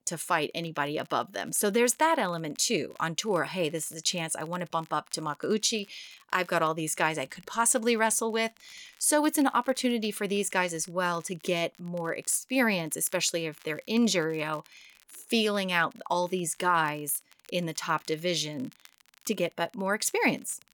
to fight anybody above them. So there's that element too on tour. Hey, this is a chance I want to bump up to Makauchi. I've got all these guys I could possibly wrestle with. So it's an opportunity for these guys as well to get more experience, especially if they're in Jurio, feeling out all these guys in the top division. To get, but more experience.